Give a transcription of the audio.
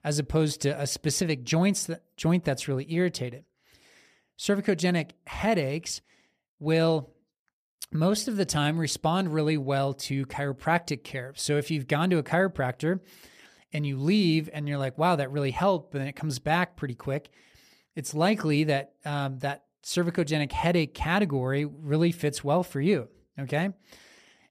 as opposed to a specific joint that, joint that's really irritated. Cervicogenic headaches will, most of the time, respond really well to chiropractic care. So if you've gone to a chiropractor and you leave and you're like, "Wow, that really helped," but then it comes back pretty quick, it's likely that um, that cervicogenic headache category really fits well for you. Okay,